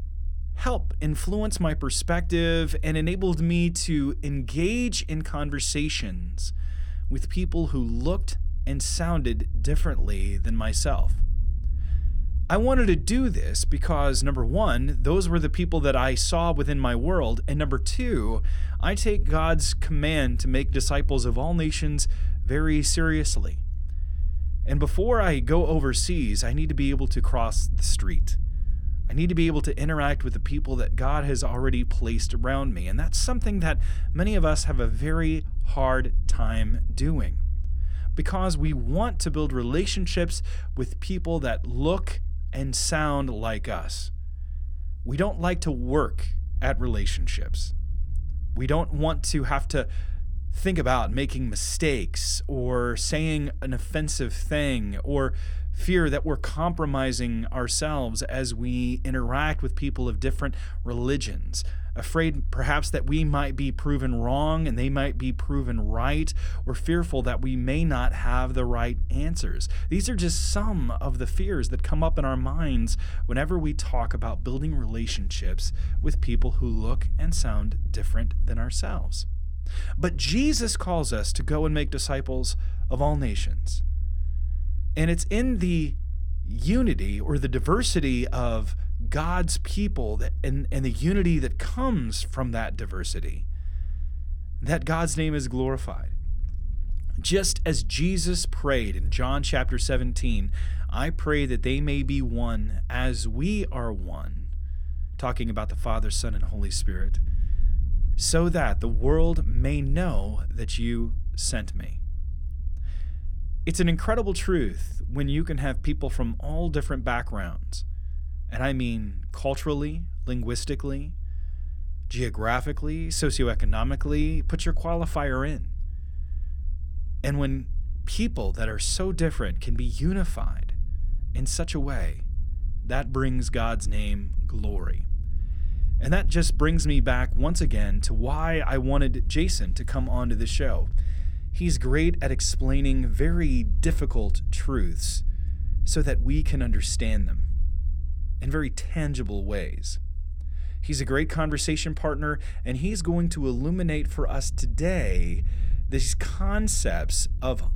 help influence my perspective and enabled me to engage in conversations with people who looked and sounded differently than myself. I wanted to do this because number one, those were the people that I saw within my world. And number two, I take God's command to make disciples of all nations very seriously. And before I go overseas, I need to be able to cross the street. I need to be able to interact with the people that God has already placed around me. And that's something that many of us have a very hard time doing because we want to build relationships with people that look and sound like us. We don't like to work at relationships. We don't want to have to think about making mistakes or saying an offensive thing or fear that we're compromising ourselves as we interact with people of different religions. Afraid perhaps that we might be proven wrong and they might be proven right, or fearful that we may not have the right answers. These are just some of the fears that come up in our minds whenever we talk about building relationships with people who look and sound different than ourselves. But Jesus calls us to go and make disciples of all nations. And it's in the unity or the diversity of God's people that, and, and the unity that comes from that diversity, that God's name is glorified. Just as Jesus prayed in John chapter 17, I pray that they may be one as we are one, talking about the Father, Son, and Holy Spirit, so that the world may know that you sent me. It's an incredible truth when you can have people from all different backgrounds. And I mean culturally, linguistically, geographically, socioeconomically, put your qualifier in. And when people that are so different can be unified in such a way, that brings God's name glory. And that just brings me back once again to why I wanted Jason to come onto the show. He's great at explaining very difficult truths so that we can understand them in very tangible ways. He's a great conversation partner and he's going to illuminate for us today these concepts of